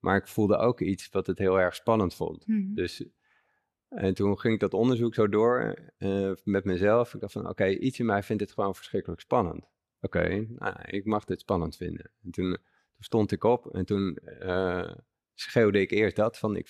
Maar ik voelde ook iets wat het heel erg spannend vond. Mm-hmm. Dus, en toen ging dat onderzoek zo door uh, met mezelf. Ik dacht van, oké, okay, iets in mij vindt dit gewoon verschrikkelijk spannend. Oké, okay, nou, ik mag dit spannend vinden. En toen, toen stond ik op en toen uh, schreeuwde ik eerst dat van, ik